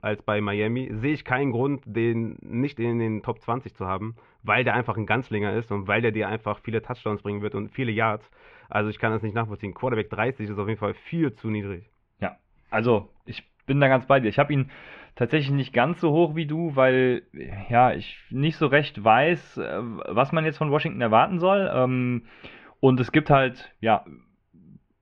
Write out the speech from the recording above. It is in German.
als bei Miami, sehe ich keinen Grund, den nicht in den Top 20 zu haben, weil der einfach ein Ganzlinger ist und weil der dir einfach viele Touchdowns bringen wird und viele Yards. Also ich kann das nicht nachvollziehen. Quarterback 30 ist auf jeden Fall viel zu niedrig. Ja. Also, ich bin da ganz bei dir. Ich habe ihn tatsächlich nicht ganz so hoch wie du, weil, ja, ich nicht so recht weiß, was man jetzt von Washington erwarten soll. Und es gibt halt, ja.